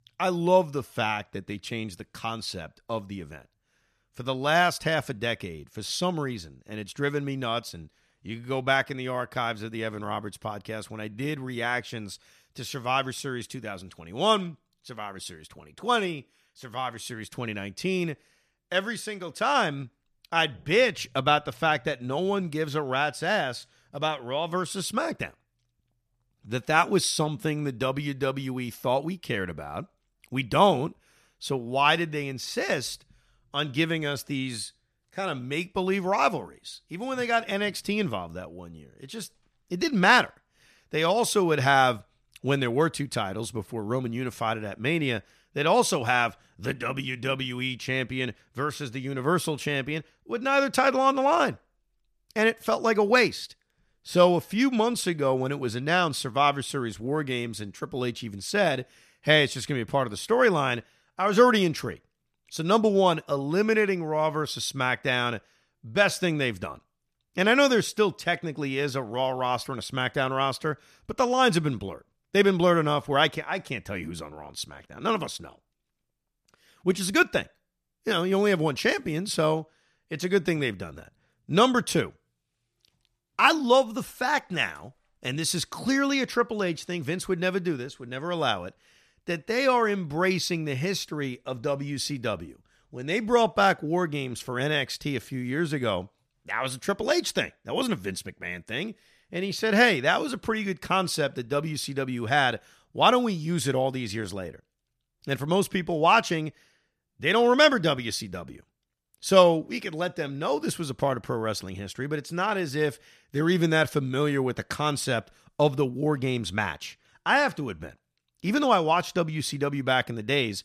I love the fact that they changed the concept of the event for the last half a decade for some reason. And it's driven me nuts. And you could go back in the archives of the Evan Roberts podcast when I did reactions to Survivor Series 2021, Survivor Series 2020, Survivor Series 2019. Every single time, I'd bitch about the fact that no one gives a rat's ass about Raw versus SmackDown. That that was something the WWE thought we cared about. We don't. So why did they insist on giving us these Kind of make-believe rivalries, even when they got NXT involved that one year, it just it didn't matter. They also would have when there were two titles before Roman unified it at Mania. They'd also have the WWE champion versus the Universal champion with neither title on the line, and it felt like a waste. So a few months ago, when it was announced Survivor Series War Games and Triple H even said, "Hey, it's just gonna be a part of the storyline," I was already intrigued. So number 1 eliminating Raw versus SmackDown best thing they've done. And I know there still technically is a Raw roster and a SmackDown roster, but the lines have been blurred. They've been blurred enough where I can I can't tell you who's on Raw and SmackDown. None of us know. Which is a good thing. You know, you only have one champion, so it's a good thing they've done that. Number 2. I love the fact now and this is clearly a Triple H thing. Vince would never do this, would never allow it. That they are embracing the history of WCW. When they brought back War Games for NXT a few years ago, that was a Triple H thing. That wasn't a Vince McMahon thing. And he said, hey, that was a pretty good concept that WCW had. Why don't we use it all these years later? And for most people watching, they don't remember WCW. So we could let them know this was a part of pro wrestling history, but it's not as if they're even that familiar with the concept of the War Games match. I have to admit. Even though I watched WCW back in the days